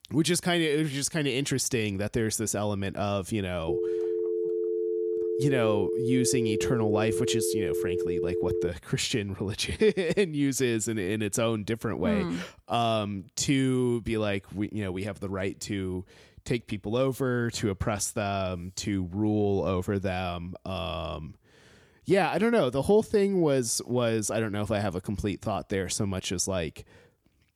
which is kind of it was just kind of interesting that there's this element of, you know, you know, using eternal life, which is, you know, frankly, like what the Christian religion uses in in its own different way. Mm. Um, to be like, we you know, we have the right to take people over, to oppress them, to rule over them. Um yeah, I don't know. The whole thing was was I don't know if I have a complete thought there so much as like